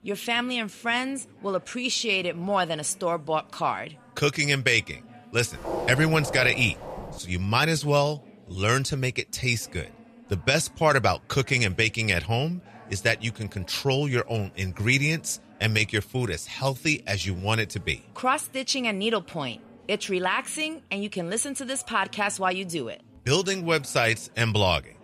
Your family and friends will appreciate it more than a store bought card cooking and baking. Listen, everyone's got to eat, so you might as well learn to make it taste good. The best part about cooking and baking at home is that you can control your own ingredients and make your food as healthy as you want it to be. Cross stitching and needlepoint. It's relaxing and you can listen to this podcast while you do it. Building websites and blogging